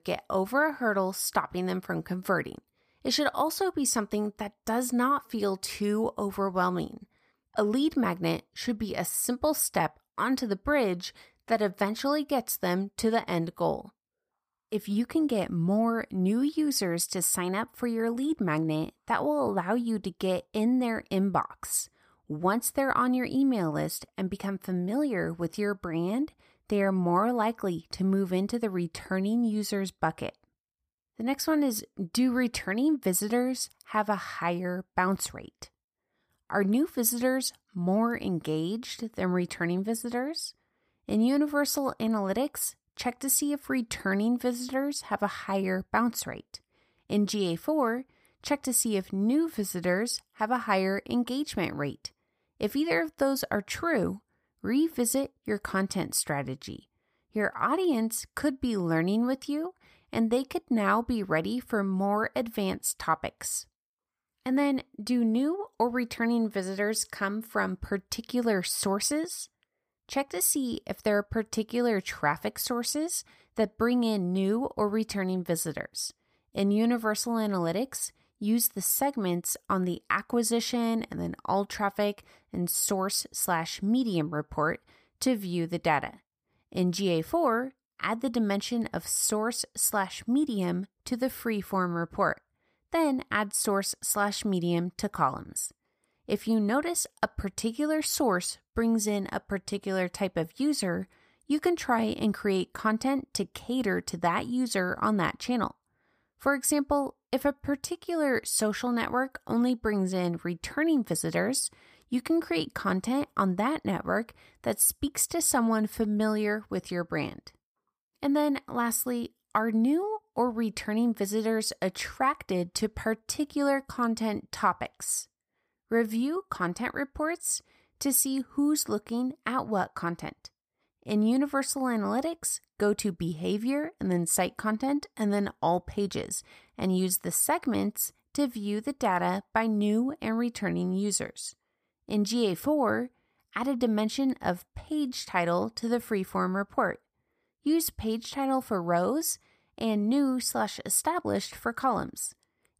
get over a hurdle stopping them from converting. It should also be something that does not feel too overwhelming. A lead magnet should be a simple step onto the bridge that eventually gets them to the end goal. If you can get more new users to sign up for your lead magnet, that will allow you to get in their inbox. Once they're on your email list and become familiar with your brand, they are more likely to move into the returning users' bucket. The next one is Do returning visitors have a higher bounce rate? Are new visitors more engaged than returning visitors? In Universal Analytics, check to see if returning visitors have a higher bounce rate. In GA4, check to see if new visitors have a higher engagement rate. If either of those are true, revisit your content strategy. Your audience could be learning with you. And they could now be ready for more advanced topics. And then, do new or returning visitors come from particular sources? Check to see if there are particular traffic sources that bring in new or returning visitors. In Universal Analytics, use the segments on the Acquisition and then All Traffic and Source/Slash Medium report to view the data. In GA4, Add the dimension of source slash medium to the freeform report. Then add source slash medium to columns. If you notice a particular source brings in a particular type of user, you can try and create content to cater to that user on that channel. For example, if a particular social network only brings in returning visitors, you can create content on that network that speaks to someone familiar with your brand. And then lastly, are new or returning visitors attracted to particular content topics? Review content reports to see who's looking at what content. In Universal Analytics, go to Behavior and then Site Content and then All Pages and use the segments to view the data by new and returning users. In GA4, add a dimension of Page Title to the Freeform Report use page title for rows and new slash established for columns